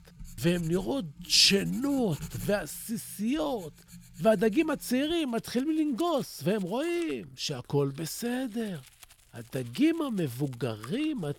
והן נראות שנות והסיסיות, והדגים הצעירים מתחילים לנגוס, והם רואים שהכול בסדר. הדגים המבוגרים